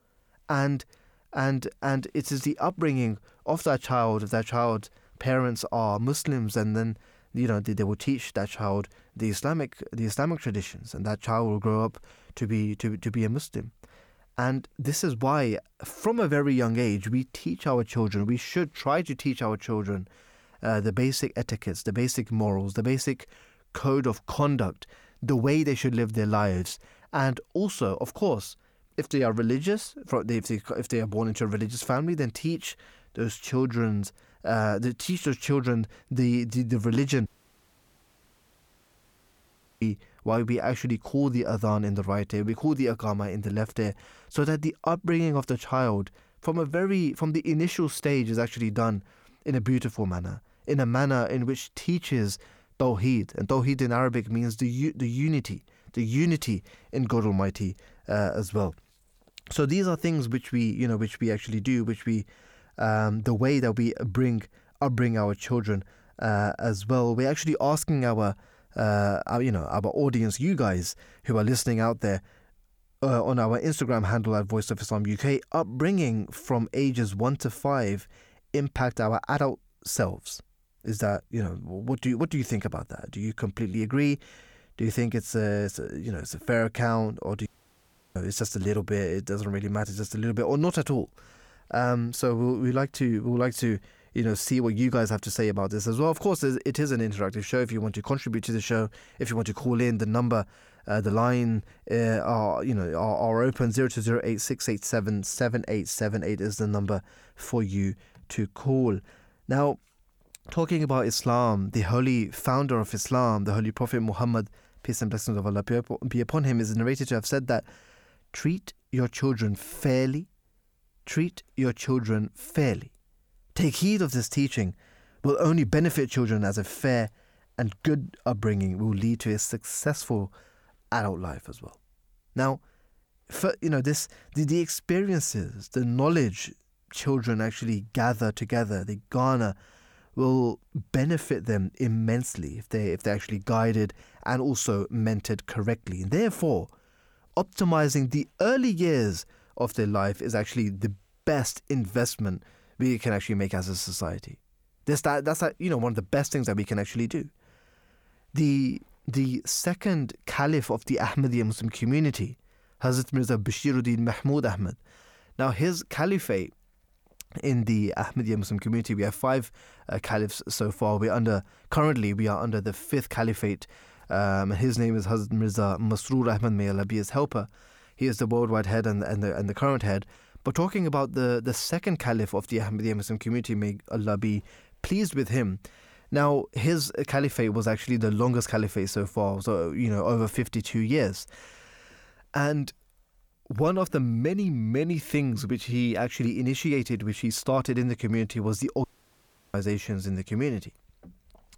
and. And, and it is the upbringing of that child. If that child's parents are Muslims, and then you know they, they will teach that child the Islamic, the Islamic traditions, and that child will grow up to be, to, to be a Muslim. And this is why, from a very young age, we teach our children, we should try to teach our children uh, the basic etiquettes, the basic morals, the basic code of conduct, the way they should live their lives. And also, of course, if they are religious, if they, if they are born into a religious family, then teach those children, the uh, teach those children the, the, the religion we why we actually call the adhan in the right ear, we call the akhama in the left ear, so that the upbringing of the child from a very from the initial stage is actually done in a beautiful manner, in a manner in which teaches tawheed, and tawheed in Arabic means the, the unity, the unity in God Almighty uh, as well. So these are things which we, you know, which we actually do, which we, um, the way that we bring upbring our children uh, as well. We're actually asking our, uh, our, you know, our audience, you guys who are listening out there, uh, on our Instagram handle at Voice of Islam UK, upbringing from ages one to five, impact our adult selves. Is that, you know, what do you, what do you think about that? Do you completely agree? Do you think it's a, it's a you know it's a fair account, or do you know it's just a little bit? It doesn't really matter, just a little bit, or not at all. Um, so we'll, we like to we we'll like to you know see what you guys have to say about this as well. Of course, it is an interactive show. If you want to contribute to the show, if you want to call in, the number, uh, the line uh, are you know are, are open is the number for you to call. Now, talking about Islam, the holy founder of Islam, the holy Prophet Muhammad peace and blessings of allah be upon him is narrated to have said that treat your children fairly treat your children fairly take heed of this teaching will only benefit children as a fair and good upbringing will lead to a successful adult life as well now for you know this, the experiences the knowledge children actually gather together they garner Will benefit them immensely if, they, if they're actually guided and also mentored correctly. And Therefore, optimizing the early years of their life is actually the best investment we can actually make as a society. This, that, that's a, you know, one of the best things that we can actually do. The, the second caliph of the Ahmadiyya Muslim community, Hazrat Mirza Bashiruddin Mahmoud Ahmad. Now, his caliphate. In the Ahmadiyya Muslim community, we have five uh, caliphs so far. we under currently we are under the fifth caliphate. Um, his name is Hazrat Mirza Masroor Ahmad. May Allah be his helper. He is the worldwide head and the, and the, and the current head. But talking about the, the second caliph of the Ahmadiyya Muslim community, may Allah be pleased with him. Now, his caliphate was actually the longest caliphate so far, so you know, over 52 years. and. One of the many, many things which he actually initiated, which he started in the community, was the auxiliary organisations in the community,